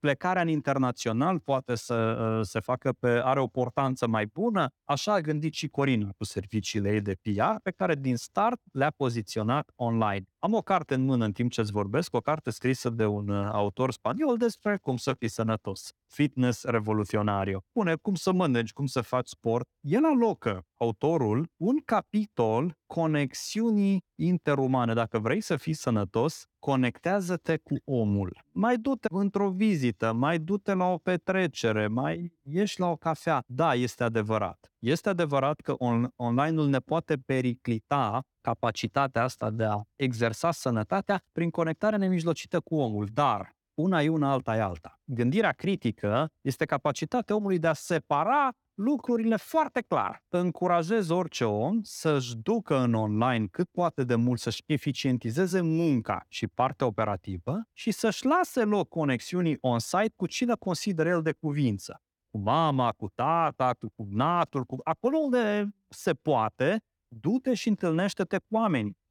plecarea în internațional, poate să se facă pe, are o portanță mai bună, așa a gândit și Corina cu serviciile ei de PIA, pe care din start le-a poziționat online. Am o carte în mână în timp ce îți vorbesc, o carte scrisă de un autor spaniol despre cum să fii sănătos. Fitness revoluționario. Pune cum să mănânci, cum să faci sport. E la locă, autorul, un capitol conexiunii interumane. Dacă vrei să fii sănătos, conectează-te cu omul, mai du-te într-o vizită, mai du-te la o petrecere, mai ieși la o cafea. Da, este adevărat. Este adevărat că online-ul ne poate periclita capacitatea asta de a exersa sănătatea prin conectare nemijlocită cu omul, dar una e una, alta e alta. Gândirea critică este capacitatea omului de a separa lucrurile foarte clar. Încurajez orice om să-și ducă în online cât poate de mult să-și eficientizeze munca și partea operativă și să-și lase loc conexiunii on-site cu cine consideră el de cuvință. Cu mama, cu tata, cu natul, cu... acolo unde se poate, du-te și întâlnește-te cu oameni.